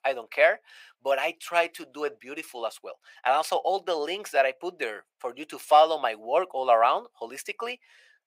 I don't care. But I try to do it beautiful as well. And also, all the links that I put there for you to follow my work all around holistically,